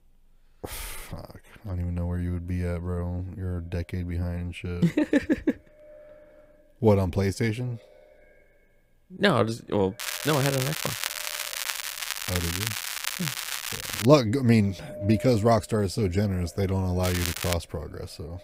Fuck. I don't even know where you would be at, bro. You're a decade behind shit. what, on PlayStation? No, I just... Well, no, I had it on Xbox. Oh, did you? Yeah, look. I mean, because Rockstar is so generous, they don't allow you to cross progress, so